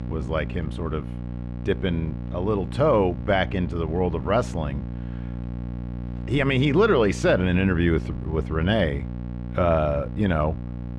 was like him sort of dipping a little toe back into the world of wrestling, he I mean he literally said in an interview with with Renee, uh, you know,